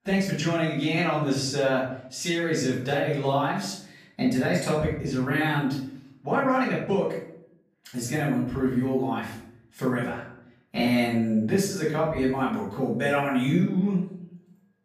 Thanks for joining again on this uh, series of daily lives, and today's topic is around why writing a book is going to improve your life forever. And this is a copy of my book called "Bet on You,"